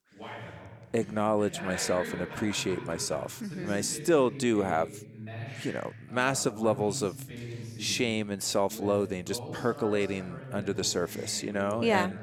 acknowledge myself and appreciate myself. Mm-hmm. I and mean, I still do have, you know, massive levels of shame and self-loathing just percolating under the surface, you know? Yeah. And,